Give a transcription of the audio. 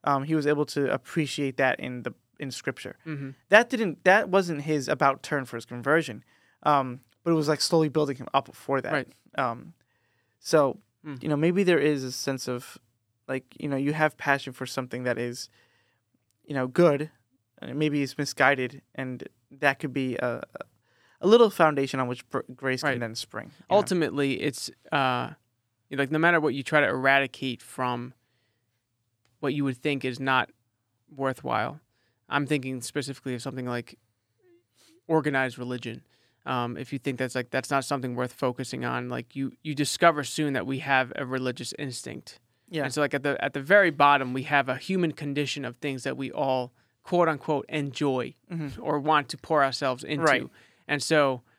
um, he was able to appreciate that in the in scripture mm-hmm. that didn't that wasn't his about turn for his conversion um, but it was like slowly building him up before that right. um, so mm-hmm. you know maybe there is a sense of like you know you have passion for something that is you know good and maybe it's misguided and that could be a a little foundation on which grace can right. then spring you ultimately know? it's uh, like no matter what you try to eradicate from what you would think is not worthwhile i'm thinking specifically of something like organized religion um, if you think that's like that's not something worth focusing on like you you discover soon that we have a religious instinct yeah. And so, like, at the, at the very bottom, we have a human condition of things that we all, quote-unquote, enjoy mm-hmm. or want to pour ourselves into. Right. And so,